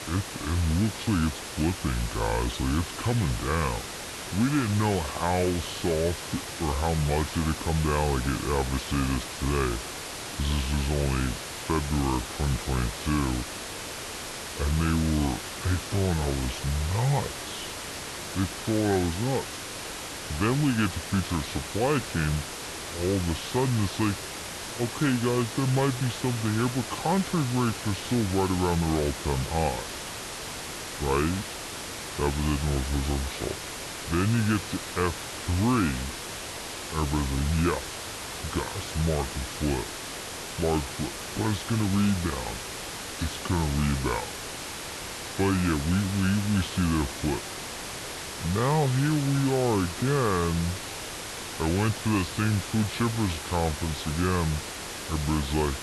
it, it looks like it's flipping guys. Like it's coming down. We didn't know how soft or how much it had come down. Like it, obviously it is today. Cause this was only February of 2022. And they were, they thought I was nuts. They thought I was nuts. Then we get to future supply chain. All of a sudden it's like, okay, guys, there might be something here, but contract rates were still right around their all-time high, right? That was at Northwest Arkansas. Then you get to F3. Everybody's like, yeah, guys, market flipped. Market flipped, but it's going to rebound. It's going to rebound. But yeah, we, we we see that it flipped. Now here we are again. I went to that same food shippers conference again. Everybody's